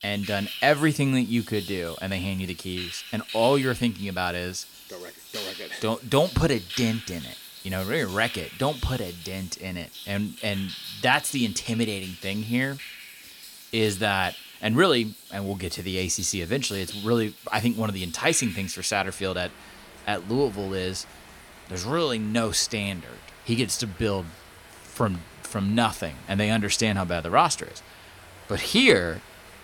and done everything that you could do and they hand you the keys and all you're thinking about is don't wreck it don't wreck it don't don't put a dent in it you know really wreck it don't put a dent in it and and that's the intimidating thing here is that and really and we'll get to the ACC eventually it's really i think one of the enticing things for satterfield at at Louisville is there's really no standard he gets to build from, from nothing and they understand how bad the roster is but here